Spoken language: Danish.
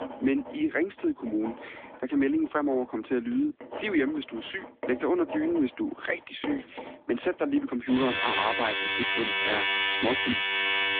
Men i Ringsted Kommune, der kan meldingen fremover komme til at lyde. Bliv hjemme, hvis du er syg. Læg dig under dynen, hvis du er rigtig syg. Men sæt dig lige ved computeren og arbejde, hvis du kun er småsyg.